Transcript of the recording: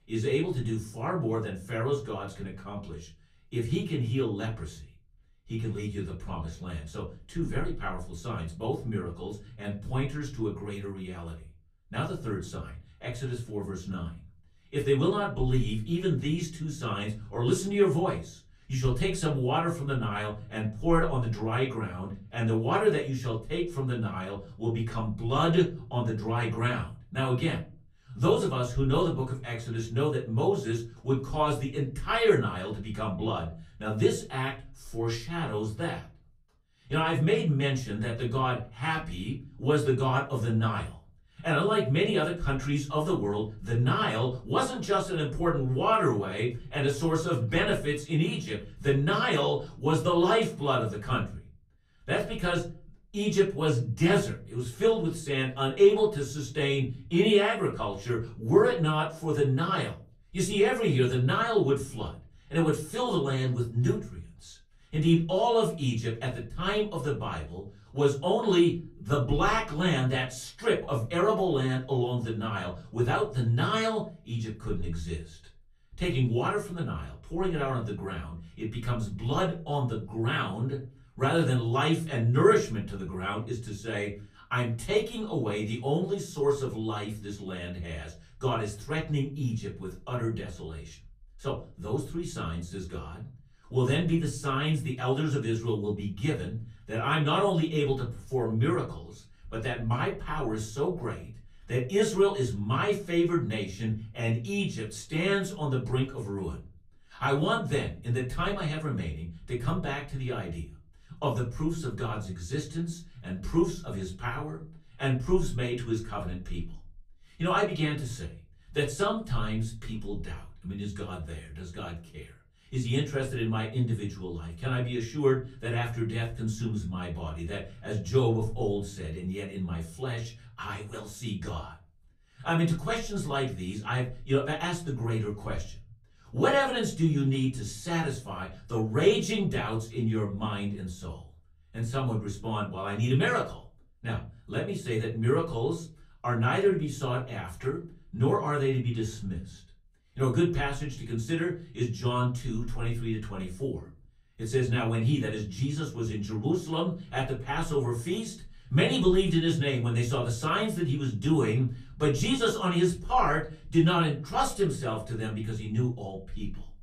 is able to do far more than pharaoh's gods can accomplish. if he can heal leprosy, he can lead you to the promised land. so two very powerful signs, both miracles and pointers to a greater reality. now the third sign, exodus 4 verse 9. if they will not believe even these two signs, or listen to your voice. You shall take some water from the Nile and pour it on the dry ground, and the water that you shall take from the Nile will become blood on the dry ground. Now again, those of us who know the book of Exodus know that Moses would cause the entire Nile to become blood. Now this act foreshadows that. You know, I've made mention that the God Happy was the God of the Nile. And unlike many other countries of the world, the Nile wasn't just an important waterway and a source of benefits in Egypt. The Nile was the lifeblood of the country. That's because Egypt was desert. It was filled with sand, unable to sustain any agriculture were it not for the Nile. You see, every year the Nile would flood and it would fill the land with nutrients. Indeed, all of Egypt at the time of the Bible was only. The black land, that strip of arable land along the Nile. Without the Nile, Egypt couldn't exist. Taking water from the Nile, pouring it out on the ground, it becomes blood on the ground rather than life and nourishment to the ground, is to say, I'm taking away the only source of life this land has. God is threatening Egypt with utter desolation. So, those three signs, says God. Will then be the signs the elders of Israel will be given that I'm not only able to perform miracles, but that my power is so great that Israel is my favored nation and Egypt stands on the brink of ruin. I want then, in the time I have remaining, to come back to the idea of the proofs of God's existence and proofs of his power and proofs made to his covenant people. You know, I began to say that sometimes people doubt I mean, is God there? Does God care? Is he interested in my individual life? Can I be assured that after death consumes my body, that as Job of old said, and yet in my flesh I will see God? I mean, to questions like these, I've you know, asked the greater question What evidence do you need to satisfy the raging doubts in your mind and soul? And some would respond, Well, I need a miracle. Now, let me say that miracles are neither to be sought after nor are they to be dismissed. You know, a good passage to consider is John 2, 23 to 24. It says, Now when he, that is Jesus, was in Jerusalem at the Passover feast, many believed in his name when they saw the signs that he was doing, but Jesus on his part did not entrust himself to them because he knew all people.